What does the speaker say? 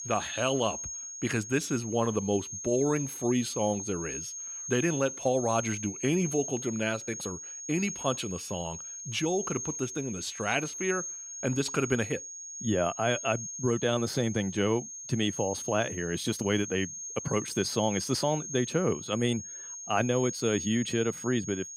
the hell up because this is one of the most boring free songs there is. They didn't let Paul Rogers do any vocal gymnastics or any punch in the song. Joe could have put this thing in the stratosphere and this could have been a hit. Yeah, I, I wrote down the same thing. Joe, to me, falls flat here. It's just the way that they. Approach this song. It's the song that they chose. I mean, I know it's a huge hit of Freeze, but if,